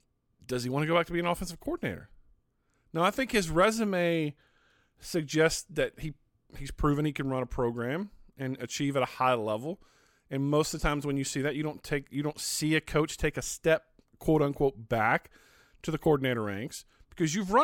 does he want to go back to be an offensive coordinator? Now, I think his resume suggests that he, he's proven he can run a program and achieve at a high level. And most of the times when you see that, you don't take you don't see a coach take a step quote unquote back to the coordinator ranks because you've